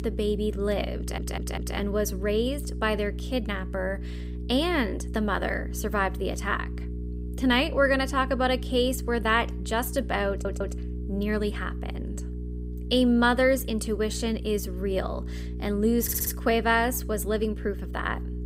the baby lived and was raised by their kidnapper and the mother survived the attack tonight we're going to talk about a case where that just about nearly happened a mother's intuition is real and luz cuevas was living proof of that